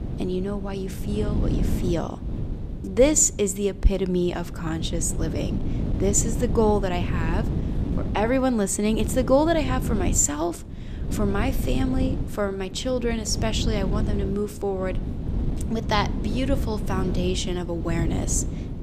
and you know why you feel what you feel. This is the epitome of conscious living. This is the goal that I have. For everyone listening, it's the goal that I have for myself, for my family, for my children, especially. I want them to move forward with that beautiful foundation of awareness.